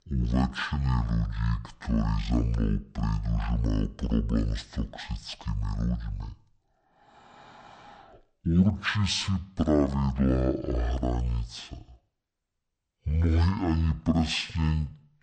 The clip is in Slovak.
u väčšiny ľudí, ktorí za mnou prídu, že majú problém s toxickými ľuďmi. Urči si pravidlá a hranice. Mnohí ani presne